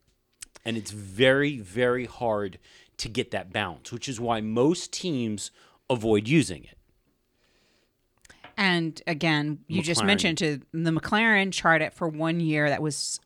And it's very, very hard to get that balance, which is why most teams avoid using it. And again, you McLaren. just mentioned to the McLaren chart it for one year that was